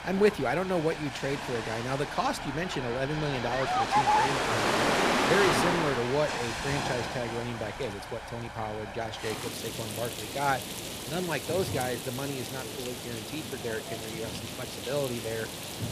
I'm with you. I don't know what you trade for a guy now. The cost you mentioned, eleven million dollars for the team trading for him, is very similar to what a franchise tag running back is. It's what Tony Pollard, Josh Jacobs, Saquon Barkley got. And unlike those guys, the money is not fully guaranteed for Derrick Henry. You have some flexibility there.